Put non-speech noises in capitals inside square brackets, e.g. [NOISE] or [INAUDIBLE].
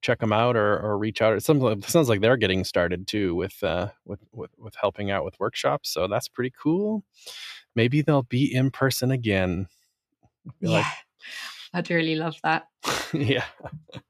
check them out or, or reach out. It sounds, like, it sounds like they're getting started too with, uh, with, with, with helping out with workshops. So that's pretty cool. Maybe they'll be in person again. I yeah, like. I'd really love that. [LAUGHS] yeah.